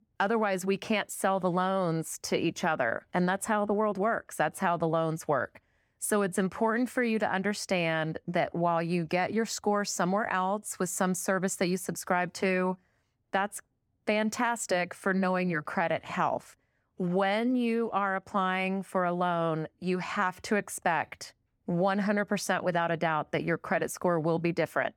Otherwise, we can't sell the loans to each other. And that's how the world works, that's how the loans work. So, it's important for you to understand that while you get your score somewhere else with some service that you subscribe to, that's fantastic for knowing your credit health. When you are applying for a loan, you have to expect 100% without a doubt that your credit score will be different.